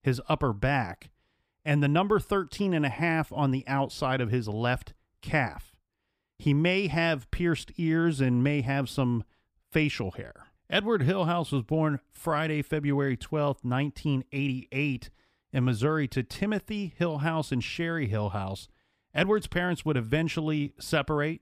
his upper back and the number 13 and a half on the outside of his left calf. He may have pierced ears and may have some facial hair. Edward Hillhouse was born Friday, February 12th, 1988, in Missouri, to Timothy Hillhouse and Sherry Hillhouse. Edward's parents would eventually